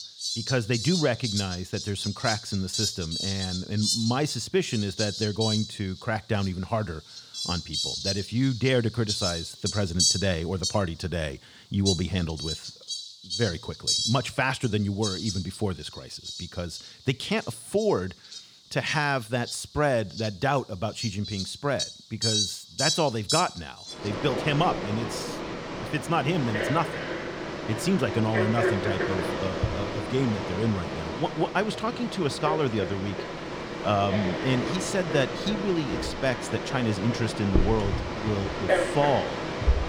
because they do recognize that there's some cracks in the system. And, and my suspicion is that they're going to crack down even harder on people. That if you dare to criticize the president today or the party today, you will be handled with. Very quickly, much faster than you were even before this crisis, because they can't afford to have that spread, that doubt about Xi Jinping spread, because that's all they've got now. They've built him up, and it's if it's not him, then it's nothing. It seems like an all or nothing type of uh, of game that they're in right now. What, what, I was talking to a scholar the other week, um, and he said that he really expects that China's interest in the world will will fall.